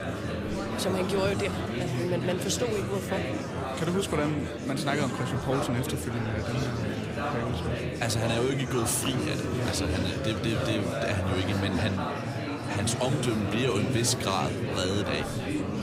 som han gjorde jo der, altså man, man forstod ikke, hvorfor. Kan du huske, hvordan man snakkede om Christian Poulsen efterfølgende af den her øh, periode, Sebastian? Altså han er jo ikke gået fri af det, altså han, det, det, det er han jo ikke, men han, hans omdømme bliver jo en vis grad reddet af,